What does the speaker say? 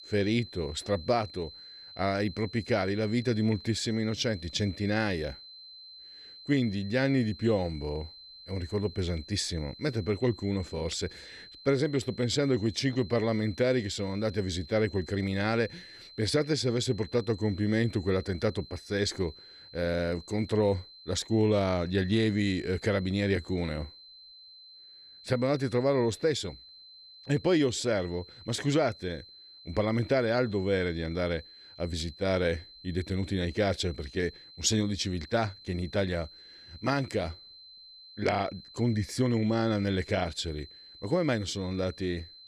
ferito, strappato ai propri cari la vita di moltissimi innocenti, centinaia. Quindi gli anni di piombo è un ricordo pesantissimo, mette per qualcuno forse. Per esempio, sto pensando a quei cinque parlamentari che sono andati a visitare quel criminale. Pensate se avesse portato a compimento quell'attentato pazzesco eh, contro la scuola di allievi eh, carabinieri a cuneo. Siamo andati a trovarlo lo stesso. E poi io osservo, ma scusate, un parlamentare ha il dovere di andare a visitare i detenuti nei carceri perché è un segno di civiltà che in Italia manca la condizione umana nelle carceri. Ma come mai non sono andati